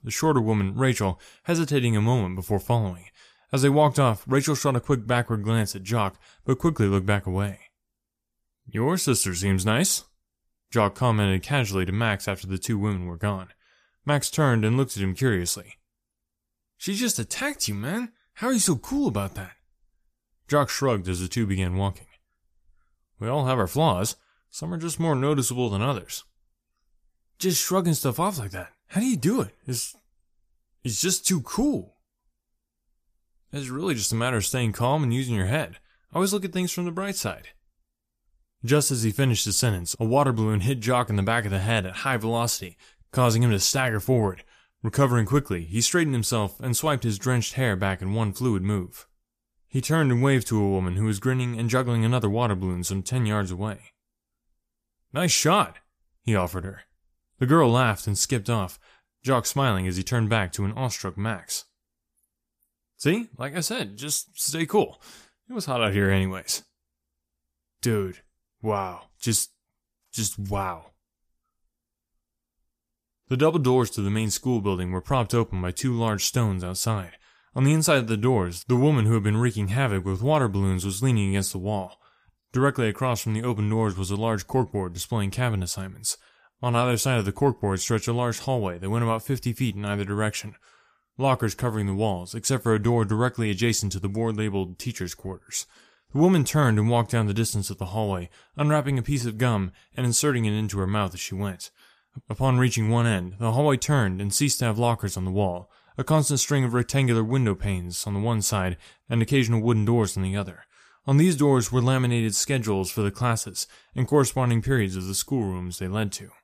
the shorter woman, Rachel, hesitating a moment before following. As they walked off, Rachel shot a quick backward glance at Jock, but quickly looked back away. Your sister seems nice, Jock commented casually to Max after the two women were gone. Max turned and looked at him curiously. She just attacked you, man. How are you so cool about that? Jock shrugged as the two began walking. We all have our flaws. Some are just more noticeable than others. Just shrugging stuff off like that. How do you do it? It's, it's just too cool. It's really just a matter of staying calm and using your head. Always look at things from the bright side. Just as he finished his sentence, a water balloon hit Jock in the back of the head at high velocity, causing him to stagger forward. Recovering quickly, he straightened himself and swiped his drenched hair back in one fluid move. He turned and waved to a woman who was grinning and juggling another water balloon some ten yards away. Nice shot, he offered her. The girl laughed and skipped off, Jock smiling as he turned back to an awestruck Max. See, like I said, just stay cool. It was hot out here, anyways. Dude, wow. Just, just wow. The double doors to the main school building were propped open by two large stones outside. On the inside of the doors, the woman who had been wreaking havoc with water balloons was leaning against the wall. Directly across from the open doors was a large corkboard displaying cabin assignments. On either side of the corkboard stretched a large hallway that went about fifty feet in either direction, lockers covering the walls, except for a door directly adjacent to the board labeled teachers' quarters. The woman turned and walked down the distance of the hallway, unwrapping a piece of gum and inserting it into her mouth as she went. Upon reaching one end, the hallway turned and ceased to have lockers on the wall. A constant string of rectangular window panes on the one side and occasional wooden doors on the other. On these doors were laminated schedules for the classes and corresponding periods of the schoolrooms they led to.